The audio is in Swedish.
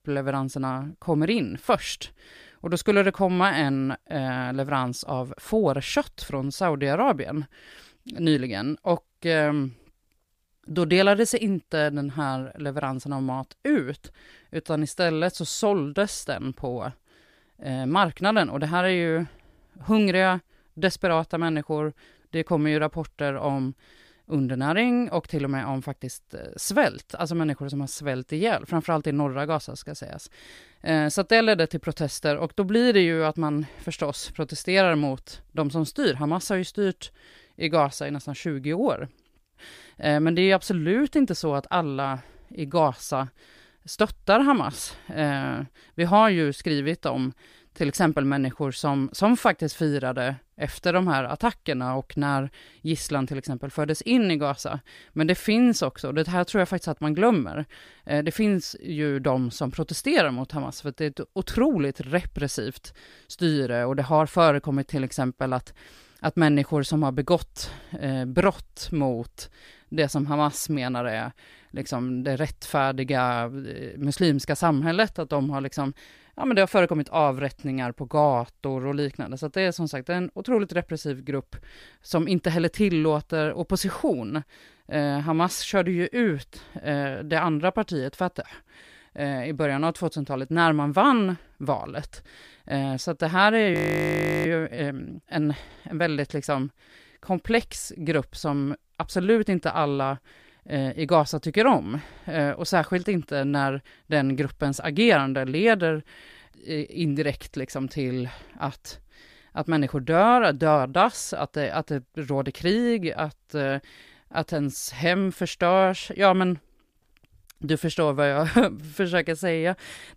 kommer in först. Och då skulle det komma en eh, leverans av fårkött från Saudiarabien nyligen. Och eh, då delades inte den här leveransen av mat ut, utan istället så såldes den på marknaden och det här är ju hungriga, desperata människor. Det kommer ju rapporter om undernäring och till och med om faktiskt svält, alltså människor som har svält ihjäl, framförallt i norra Gaza ska sägas. Så det ledde till protester och då blir det ju att man förstås protesterar mot de som styr. Hamas har ju styrt i Gaza i nästan 20 år. Men det är absolut inte så att alla i Gaza stöttar Hamas. Eh, vi har ju skrivit om till exempel människor som, som faktiskt firade efter de här attackerna och när gisslan till exempel föddes in i Gaza. Men det finns också, och det här tror jag faktiskt att man glömmer, eh, det finns ju de som protesterar mot Hamas för att det är ett otroligt repressivt styre och det har förekommit till exempel att att människor som har begått eh, brott mot det som Hamas menar är liksom det rättfärdiga eh, muslimska samhället, att de har liksom, ja, men det har förekommit avrättningar på gator och liknande. Så att det är som sagt en otroligt repressiv grupp som inte heller tillåter opposition. Eh, Hamas körde ju ut eh, det andra partiet, Fateh, i början av 2000-talet, när man vann valet. Eh, så att det här är ju eh, en en väldigt liksom, komplex grupp som absolut inte alla eh, i Gaza tycker om eh, och särskilt inte när den gruppens agerande leder eh, indirekt liksom, till att, att människor dör, dödas, att det, att det råder krig, att, eh, att ens hem förstörs. Ja, men du förstår vad jag försöker säga.